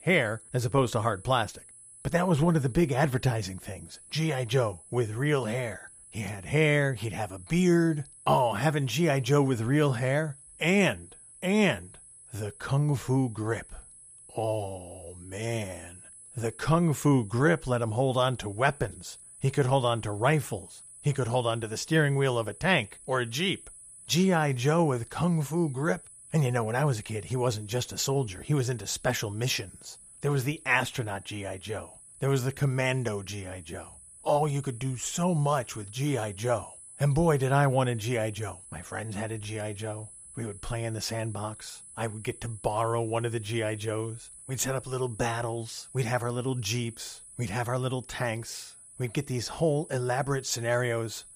hair as opposed to hard plastic. But that was one of the big advertising things. GI Joe with real hair. He had hair, he'd have a beard. Oh, having GI Joe with real hair? And and the Kung Fu Grip. Oh man. The Kung Fu Grip let him hold on to weapons. He could hold on to rifles. He could hold on to the steering wheel of a tank or a Jeep. GI Joe with Kung Fu grip. And you know, when I was a kid, he wasn't just a soldier. He was into special missions. There was the astronaut G.I. Joe. There was the commando G.I. Joe. Oh, you could do so much with G.I. Joe. And boy, did I want a G.I. Joe. My friends had a G.I. Joe. We would play in the sandbox. I would get to borrow one of the G.I. Joes. We'd set up little battles. We'd have our little jeeps. We'd have our little tanks. We'd get these whole elaborate scenarios